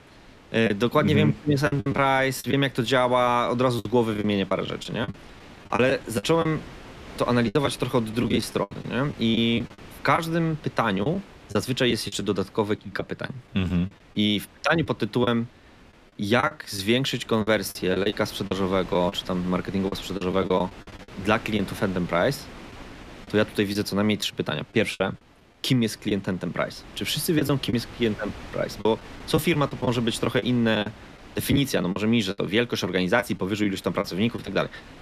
Dokładnie mhm. wiem, czym jest Endem Price, wiem, jak to działa. Od razu z głowy wymienię parę rzeczy, nie? ale zacząłem to analizować trochę od drugiej strony. Nie? I w każdym pytaniu zazwyczaj jest jeszcze dodatkowe kilka pytań. Mhm. I w pytaniu pod tytułem, jak zwiększyć konwersję lejka sprzedażowego, czy tam marketingowo-sprzedażowego dla klientów Endem Price, to ja tutaj widzę co najmniej trzy pytania. Pierwsze kim jest klient enterprise? Czy wszyscy wiedzą kim jest klient enterprise? Bo co firma to może być trochę inne definicja, no może mniej, że to wielkość organizacji, powyżej iluś tam pracowników i tak dalej.